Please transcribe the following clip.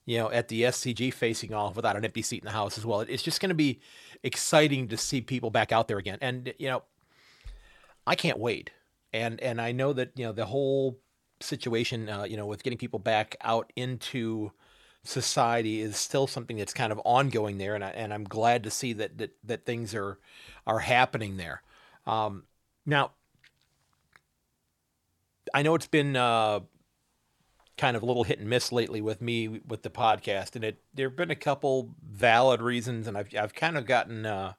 you know, at the SCG facing off without an empty seat in the house as well. It's just going to be exciting to see people back out there again and you know i can't wait and and i know that you know the whole situation uh you know with getting people back out into society is still something that's kind of ongoing there and I, and i'm glad to see that that that things are are happening there um now i know it's been uh kind of a little hit and miss lately with me with the podcast and it there have been a couple valid reasons and've I've kind of gotten uh